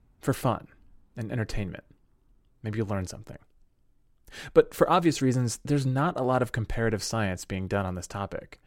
for fun and entertainment. Maybe you'll learn something. But for obvious reasons, there's not a lot of comparative science being done on this topic.